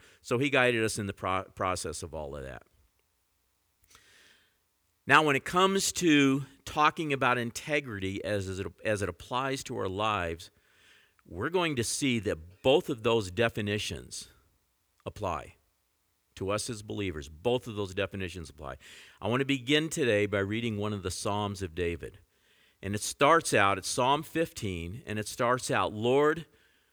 So, he guided us in the pro- process of all of that. Now, when it comes to talking about integrity as, as, it, as it applies to our lives, we're going to see that both of those definitions apply to us as believers. Both of those definitions apply. I want to begin today by reading one of the Psalms of David and it starts out at psalm 15 and it starts out lord